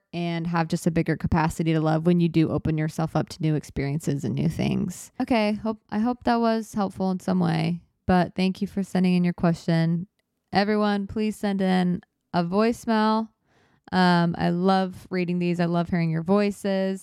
and have just a bigger capacity to love when you do open yourself up to new experiences and new things. Okay, hope I hope that was helpful in some way. But thank you for sending in your question. Everyone, please send in a voicemail. Um, I love reading these. I love hearing your voices.